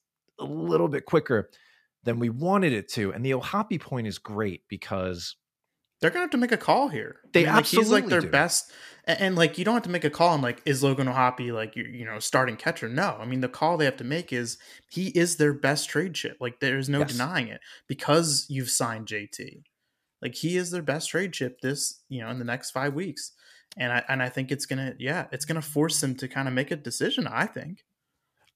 a little bit quicker than we wanted it to. And the ohappy point is great because they're gonna have to make a call here. They're I mean, like, like their do. best and like you don't have to make a call on like is Logan Ohappy like your, you know starting catcher. No. I mean the call they have to make is he is their best trade ship. Like there's no yes. denying it because you've signed JT. Like he is their best trade chip this, you know, in the next five weeks, and I and I think it's gonna, yeah, it's gonna force them to kind of make a decision. I think, I